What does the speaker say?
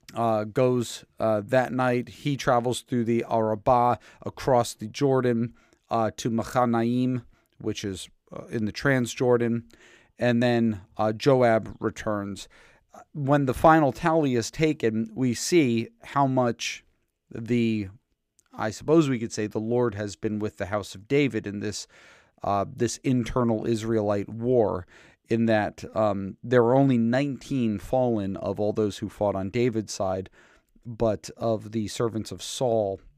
uh, goes uh, that night. He travels through the Arabah, across the Jordan, uh, to Machanaim, which is uh, in the Transjordan. And then uh, Joab returns. When the final tally is taken, we see how much the, I suppose we could say the Lord has been with the house of David in this uh, this internal Israelite war in that um, there are only 19 fallen of all those who fought on David's side, but of the servants of Saul,